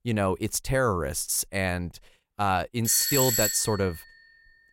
you know its terrorists and uh, instilled that sort of